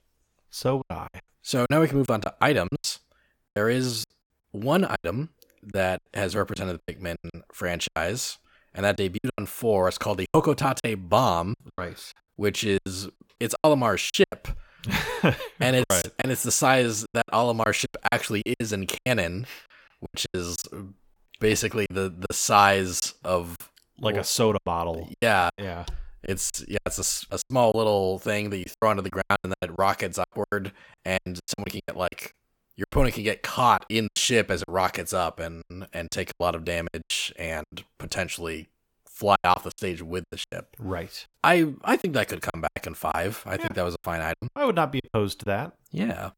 So would I. So now we can move on to items. There is one item that has represented the Pikmin franchise, and that debuted on 4. It's called the Hokotate Bomb. Right. Which is, it's Olimar's ship. and it's right. and it's the size that Olimar's ship actually is in canon which is basically the, the size of like well, a soda bottle yeah yeah it's yeah it's a, a small little thing that you throw onto the ground and then it rockets upward and someone can get like your opponent can get caught in the ship as it rockets up and and take a lot of damage and potentially fly off the stage with the ship. Right. I I think that could come back in 5. I yeah. think that was a fine item. I would not be opposed to that. Yeah.